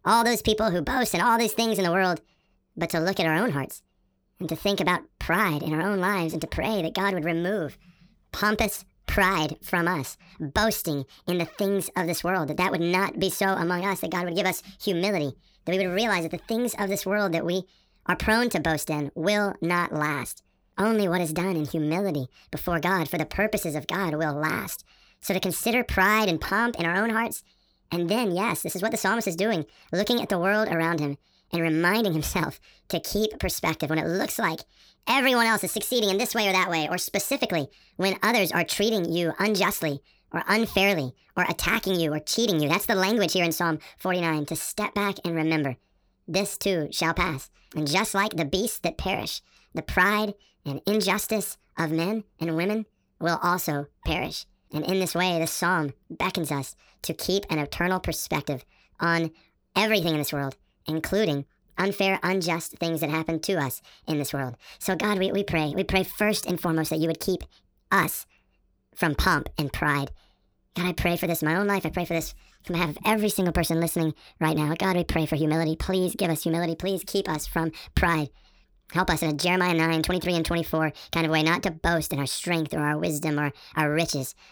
all those people who boast and all these things in the world, but to look at our own hearts and to think about pride in our own lives and to pray that God would remove pompous pride from us, boasting in the things of this world, that that would not be so among us, that God would give us humility, that we would realize that the things of this world that we are prone to boast in will not last. Only what is done in humility before God for the purposes of God will last. So to consider pride and pomp in our own hearts, and then, yes, this is what the psalmist is doing looking at the world around him and reminding himself to keep perspective when it looks like. Everyone else is succeeding in this way or that way, or specifically when others are treating you unjustly or unfairly or attacking you or cheating you. That's the language here in Psalm 49 to step back and remember this too shall pass. And just like the beasts that perish, the pride and injustice of men and women will also. Perish, and in this way, the psalm beckons us to keep an eternal perspective on everything in this world, including unfair, unjust things that happen to us in this world. So, God, we we pray. We pray first and foremost that you would keep us from pomp and pride. God, I pray for this in my own life. I pray for this. On behalf of every single person listening right now, God, we pray for humility. Please give us humility. Please keep us from pride. Help us in a Jeremiah 9, 23 and 24 kind of way, not to boast in our strength or our wisdom or our riches,